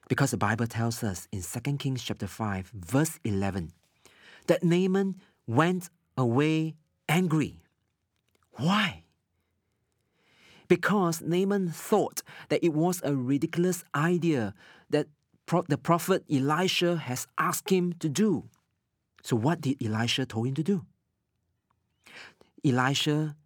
because the bible tells us in 2 kings chapter 5 verse 11 that naaman went away angry why. Because Naaman thought that it was a ridiculous idea that the prophet Elisha has asked him to do. So, what did Elisha told him to do? Elisha